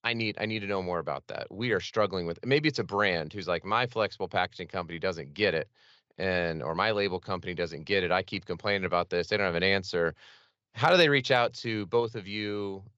I need, I need to know more about that. We are struggling with. It. Maybe it's a brand who's like, my flexible packaging company doesn't get it, and or my label company doesn't get it. I keep complaining about this. They don't have an answer. How do they reach out to both of you?